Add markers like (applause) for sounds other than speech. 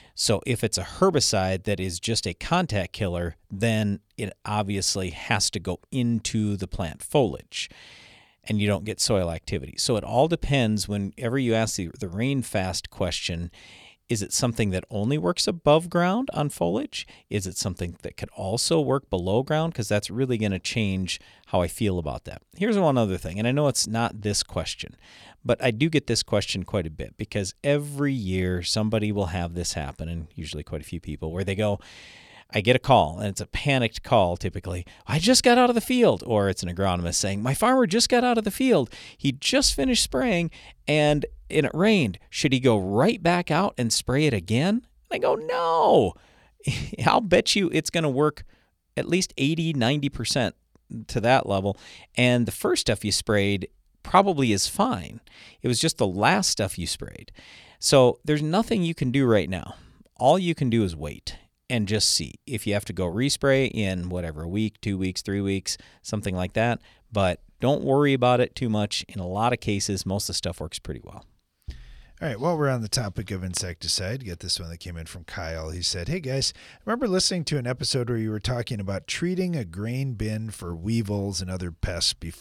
So if it's a herbicide that is just a contact killer, then it obviously has to go into the plant foliage and you don't get soil activity. So it all depends whenever you ask the, the rain fast question. Is it something that only works above ground on foliage? Is it something that could also work below ground? Because that's really going to change how I feel about that. Here's one other thing, and I know it's not this question, but I do get this question quite a bit because every year somebody will have this happen, and usually quite a few people, where they go, I get a call and it's a panicked call typically. I just got out of the field. Or it's an agronomist saying, My farmer just got out of the field. He just finished spraying and it rained. Should he go right back out and spray it again? And I go, No, (laughs) I'll bet you it's going to work at least 80, 90% to that level. And the first stuff you sprayed probably is fine. It was just the last stuff you sprayed. So there's nothing you can do right now. All you can do is wait and just see if you have to go respray in whatever a week two weeks three weeks something like that but don't worry about it too much in a lot of cases most of the stuff works pretty well all right well we're on the topic of insecticide get this one that came in from kyle he said hey guys I remember listening to an episode where you were talking about treating a grain bin for weevils and other pests